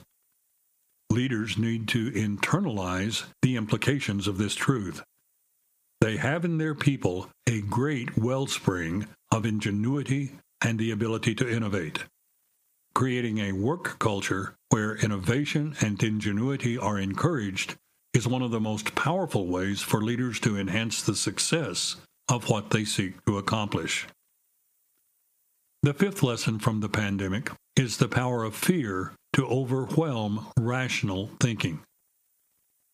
Leaders need to internalize the implications of this truth. They have in their people a great wellspring of ingenuity and the ability to innovate, creating a work culture. Where innovation and ingenuity are encouraged is one of the most powerful ways for leaders to enhance the success of what they seek to accomplish. The fifth lesson from the pandemic is the power of fear to overwhelm rational thinking.